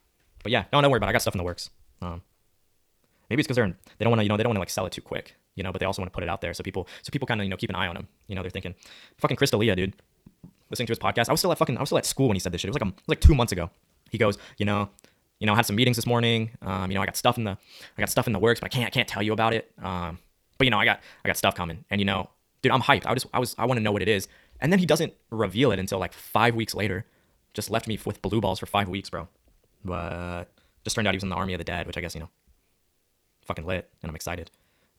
But yeah, no, don't worry about it. I got stuff in the works. Um. Maybe it's because they're in. They don't want to, you know, they don't want to like sell it too quick, you know. But they also want to put it out there, so people, so people kind of, you know, keep an eye on them. You know, they're thinking, fucking crystalia dude. Listening to his podcast, I was still at fucking, I was still at school when he said this shit. It was like a, it was like two months ago. He goes, you know, you know, I had some meetings this morning. Um, you know, I got stuff in the, I got stuff in the works, but I can't, can't tell you about it. Um, but you know, I got. I got stuff coming, and you know, dude, I'm hyped. I just, I was, I want to know what it is. And then he doesn't reveal it until like five weeks later, just left me with blue balls for five weeks, bro. But just turned out he was in the Army of the Dead, which I guess you know, fucking lit, and I'm excited.